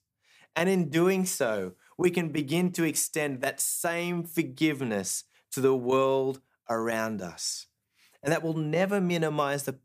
And in doing so, we can begin to extend that same forgiveness to the world around us. And that will never minimize the